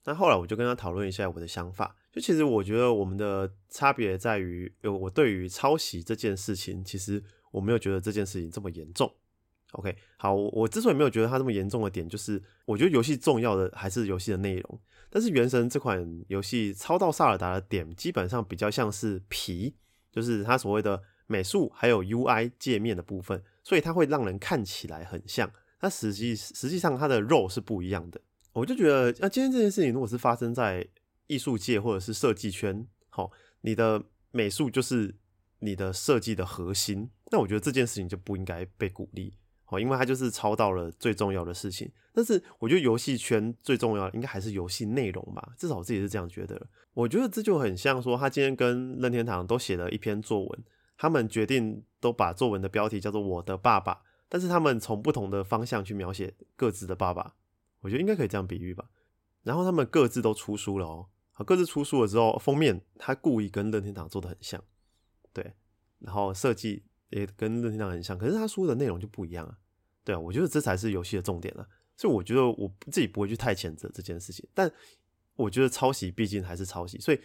那后来我就跟他讨论一下我的想法，就其实我觉得我们的差别在于，有我对于抄袭这件事情，其实我没有觉得这件事情这么严重。OK，好，我之所以没有觉得它这么严重的点，就是我觉得游戏重要的还是游戏的内容。但是《原神》这款游戏抄到《萨尔达》的点，基本上比较像是皮，就是它所谓的美术还有 UI 界面的部分，所以它会让人看起来很像，它实际实际上它的肉是不一样的。我就觉得，那今天这件事情如果是发生在艺术界或者是设计圈，好，你的美术就是你的设计的核心，那我觉得这件事情就不应该被鼓励，哦，因为它就是抄到了最重要的事情。但是我觉得游戏圈最重要的应该还是游戏内容吧，至少我自己是这样觉得。我觉得这就很像说，他今天跟任天堂都写了一篇作文，他们决定都把作文的标题叫做《我的爸爸》，但是他们从不同的方向去描写各自的爸爸。我觉得应该可以这样比喻吧。然后他们各自都出书了哦、喔，各自出书了之后，封面他故意跟任天堂做的很像，对，然后设计也跟任天堂很像，可是他书的内容就不一样啊。对啊，我觉得这才是游戏的重点了、啊，所以我觉得我自己不会去太谴责这件事情，但我觉得抄袭毕竟还是抄袭，所以